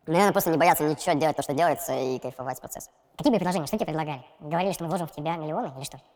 Наверное, просто не бояться ничего, делать то, что делается, и кайфовать с процессом. Какие были предложения? Что тебе предлагали? Говорили, что мы вложим в тебя миллионы или что?